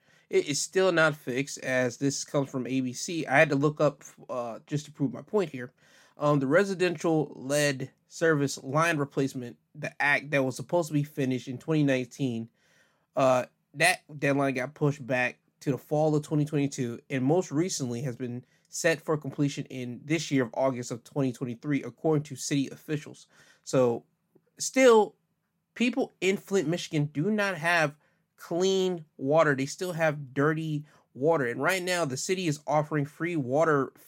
It is still not fixed as this comes from ABC. I had to look up uh, just to prove my point here. Um, the residential lead service line replacement, the act that was supposed to be finished in 2019, uh, that deadline got pushed back to the fall of 2022 and most recently has been set for completion in this year of August of 2023, according to city officials. So, still, people in Flint, Michigan do not have clean water they still have dirty water and right now the city is offering free water